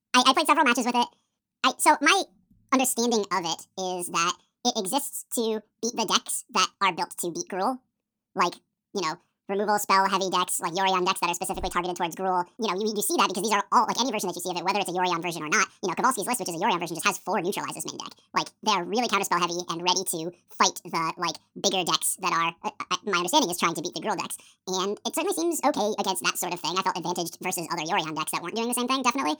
I I played several matches with it. I so my understanding of it is that it exists to beat the decks that are built to beat gruel. like, you know, removal spell heavy decks like yorian decks that are specifically targeted towards gruel you know you you see that because these are all like any version that you see of it whether it's a yorian version or not you know kowalski's list which is a yorian version just has four neutralizes main deck like they are really counterspell heavy and ready to fight the like bigger decks that are uh, I, my understanding is trying to beat the gruel decks and it certainly seems okay against that sort of thing i felt advantaged versus other yorion decks that weren't doing the same thing definitely